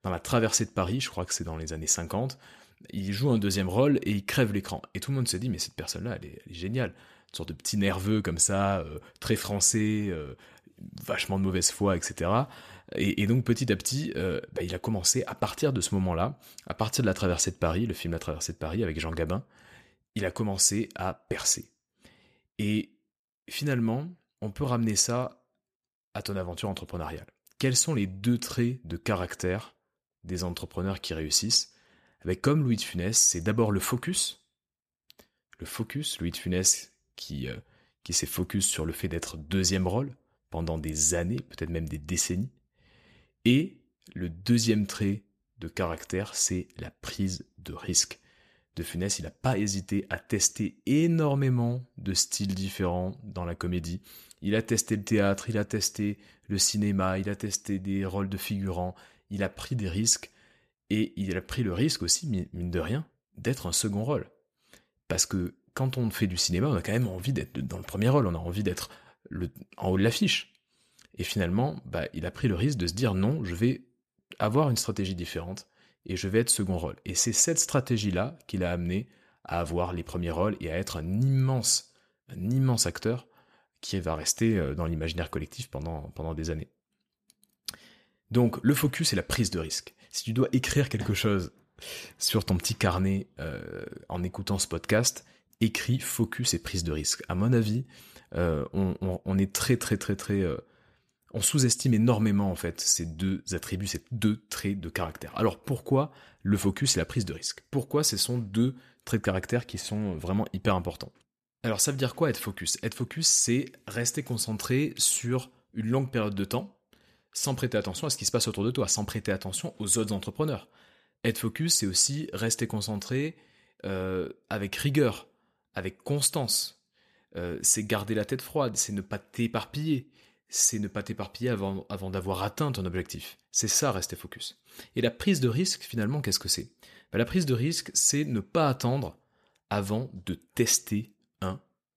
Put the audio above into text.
dans La Traversée de Paris, je crois que c'est dans les années 50, il joue un deuxième rôle et il crève l'écran. Et tout le monde se dit, mais cette personne-là, elle est, elle est géniale. Une sorte de petit nerveux comme ça, euh, très français, euh, vachement de mauvaise foi, etc. Et, et donc, petit à petit, euh, bah, il a commencé, à partir de ce moment-là, à partir de La Traversée de Paris, le film La Traversée de Paris, avec Jean Gabin, il a commencé à percer. Et finalement, on peut ramener ça à ton aventure entrepreneuriale, quels sont les deux traits de caractère des entrepreneurs qui réussissent Avec comme Louis de Funès, c'est d'abord le focus. Le focus, Louis de Funès, qui euh, qui s'est focus sur le fait d'être deuxième rôle pendant des années, peut-être même des décennies. Et le deuxième trait de caractère, c'est la prise de risque. De Funès, il n'a pas hésité à tester énormément de styles différents dans la comédie. Il a testé le théâtre, il a testé le cinéma, il a testé des rôles de figurants, il a pris des risques, et il a pris le risque aussi, mine de rien, d'être un second rôle. Parce que quand on fait du cinéma, on a quand même envie d'être dans le premier rôle, on a envie d'être le, en haut de l'affiche. Et finalement, bah, il a pris le risque de se dire non, je vais avoir une stratégie différente, et je vais être second rôle. Et c'est cette stratégie-là qui l'a amené à avoir les premiers rôles et à être un immense, un immense acteur qui va rester dans l'imaginaire collectif pendant, pendant des années. Donc, le focus et la prise de risque. Si tu dois écrire quelque chose sur ton petit carnet euh, en écoutant ce podcast, écris focus et prise de risque. À mon avis, euh, on, on, on est très, très, très, très... Euh, on sous-estime énormément, en fait, ces deux attributs, ces deux traits de caractère. Alors, pourquoi le focus et la prise de risque Pourquoi ce sont deux traits de caractère qui sont vraiment hyper importants alors ça veut dire quoi être focus Être focus, c'est rester concentré sur une longue période de temps, sans prêter attention à ce qui se passe autour de toi, sans prêter attention aux autres entrepreneurs. Être focus, c'est aussi rester concentré euh, avec rigueur, avec constance. Euh, c'est garder la tête froide, c'est ne pas t'éparpiller, c'est ne pas t'éparpiller avant, avant d'avoir atteint ton objectif. C'est ça, rester focus. Et la prise de risque, finalement, qu'est-ce que c'est ben, La prise de risque, c'est ne pas attendre avant de tester. Un